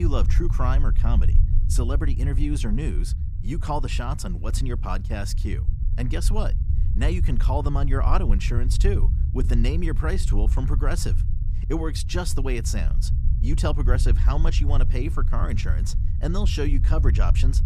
you love true crime or comedy, celebrity interviews or news, you call the shots on What's in Your Podcast queue. And guess what? Now you can call them on your auto insurance too with the Name Your Price tool from Progressive. It works just the way it sounds. You tell Progressive how much you want to pay for car insurance, and they'll show you coverage options